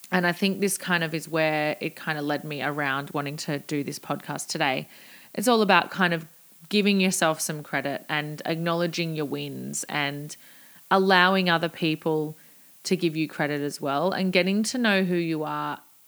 and I think this kind of is where it kind of led me around wanting to do this podcast today. It's all about kind of giving yourself some credit and acknowledging your wins and allowing other people to give you credit as well and getting to know who you are